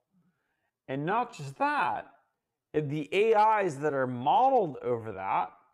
and not just that if the ais that are modeled over that